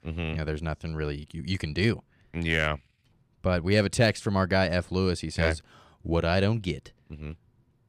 mm-hmm. you know, there's nothing really you, you can do. Yeah. But we have a text from our guy, F. Lewis. He says, okay. What I don't get,